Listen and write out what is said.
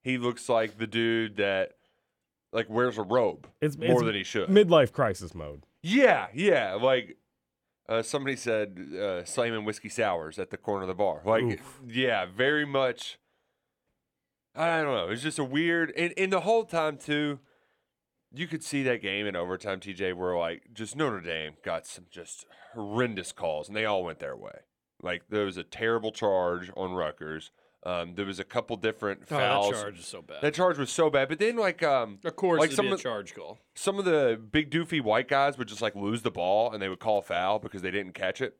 he looks like the dude that like wears a robe it's, more it's than he should midlife crisis mode yeah yeah like uh, somebody said uh, slamming whiskey sours at the corner of the bar. Like, Oof. yeah, very much. I don't know. It's just a weird. And in the whole time too, you could see that game in overtime. TJ were like, just Notre Dame got some just horrendous calls, and they all went their way. Like there was a terrible charge on Rutgers. Um, there was a couple different oh, fouls. That charge was so bad. That charge was so bad. But then, like, um of course, the like charge call. Some of the big doofy white guys would just like lose the ball and they would call a foul because they didn't catch it